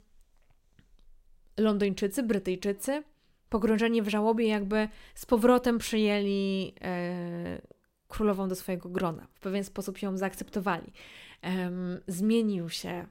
Londyńczycy, Brytyjczycy, pogrążeni w żałobie, jakby z powrotem przyjęli e, królową do swojego grona, w pewien sposób ją zaakceptowali. E, zmienił się